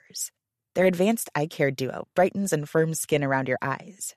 Their advanced eye care duo brightens and firms skin around your eyes,